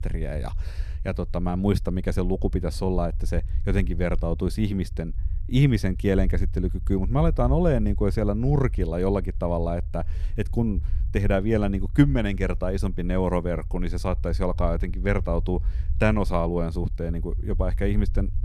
Ja, ja tota, mä en muista, mikä se luku pitäisi olla, että se jotenkin vertautuisi ihmisten, ihmisen kielenkäsittelykykyyn. Mutta me aletaan oleen niinku siellä nurkilla jollakin tavalla, että, että kun tehdään vielä niin kuin kymmenen kertaa isompi neuroverkko, niin se saattaisi alkaa jotenkin vertautua tämän osa-alueen suhteen niin kuin jopa ehkä ihmisten,